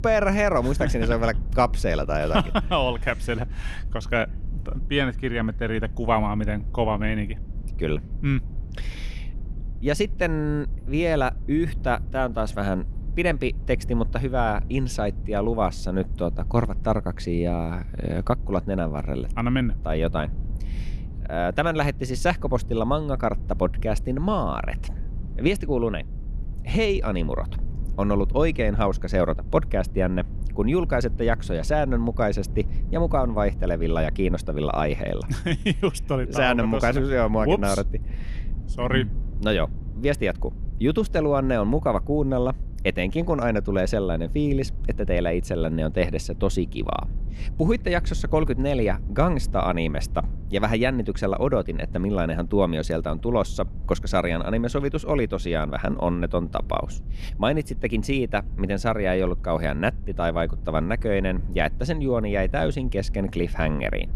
muistaakseni se on vielä kapseilla tai jotakin. All capsilla, koska pienet kirjaimet ei riitä kuvaamaan, miten kova meininki. Kyllä. Mm. Ja sitten vielä yhtä, tämä on taas vähän pidempi teksti, mutta hyvää insighttia luvassa nyt tuota, korvat tarkaksi ja kakkulat nenän varrelle. Anna mennä. Tai jotain. Tämän lähetti siis sähköpostilla Mangakartta-podcastin Maaret. Viesti kuuluu ne. Hei Animurot, on ollut oikein hauska seurata podcastianne, kun julkaisette jaksoja säännönmukaisesti ja mukaan vaihtelevilla ja kiinnostavilla aiheilla. Just oli Säännönmukaisuus, joo, muakin nauratti. Sorry. no joo, viesti jatkuu. Jutusteluanne on mukava kuunnella, etenkin kun aina tulee sellainen fiilis, että teillä itsellänne on tehdessä tosi kivaa. Puhuitte jaksossa 34 gangsta-animesta ja vähän jännityksellä odotin, että millainenhan tuomio sieltä on tulossa, koska sarjan animesovitus oli tosiaan vähän onneton tapaus. Mainitsittekin siitä, miten sarja ei ollut kauhean nätti tai vaikuttavan näköinen ja että sen juoni jäi täysin kesken cliffhangeriin.